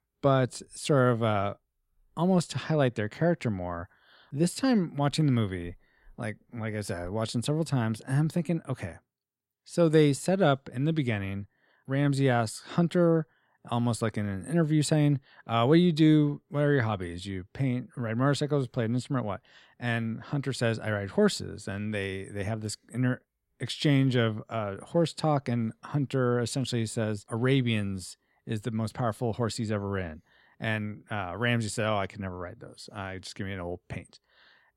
but sort of uh almost to highlight their character more. This time watching the movie like like I said, I watched it several times, and I'm thinking, okay. So they set up in the beginning. Ramsey asks Hunter almost like in an interview, saying, uh, "What do you do? What are your hobbies? You paint, ride motorcycles, play an instrument, what?" And Hunter says, "I ride horses." And they they have this inner exchange of uh, horse talk, and Hunter essentially says, "Arabians is the most powerful horse he's ever ridden." And uh, Ramsey said, "Oh, I could never ride those. I uh, just give me an old paint."